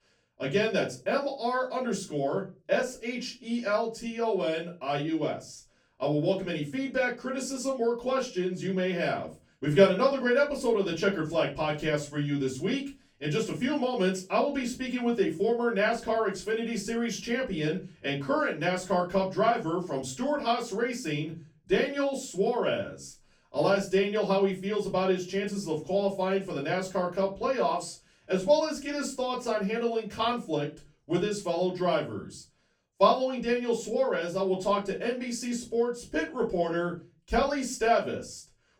Again, that's M-R underscore S-H-E-L-T-O-N-I-U-S. I will welcome any feedback, criticism, or questions you may have. We've got another great episode of the Checkered Flag Podcast for you this week. In just a few moments, I will be speaking with a former NASCAR Xfinity Series champion and current NASCAR Cup driver from Stuart Haas Racing, Daniel Suarez. I'll ask Daniel how he feels about his chances of qualifying for the NASCAR Cup playoffs, as well as get his thoughts on handling conflict with his fellow drivers. Following Daniel Suarez, I will talk to NBC Sports Pit reporter Kelly Stavis.